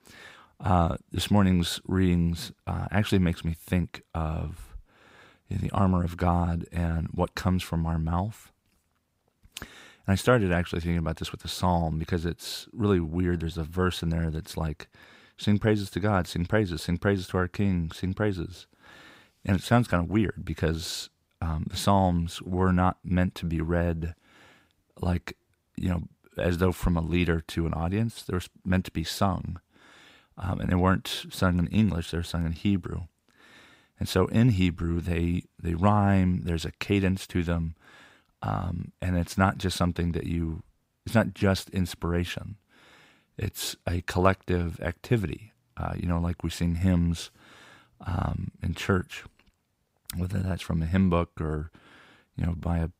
Uh, this morning's readings uh, actually makes me think of you know, the armor of god and what comes from our mouth. and i started actually thinking about this with the psalm because it's really weird. there's a verse in there that's like, sing praises to god, sing praises, sing praises to our king, sing praises. and it sounds kind of weird because um, the psalms were not meant to be read like, you know, as though from a leader to an audience. they were meant to be sung. Um, and they weren't sung in english they were sung in hebrew and so in hebrew they they rhyme there's a cadence to them um, and it's not just something that you it's not just inspiration it's a collective activity uh, you know like we sing hymns um, in church whether that's from a hymn book or you know by a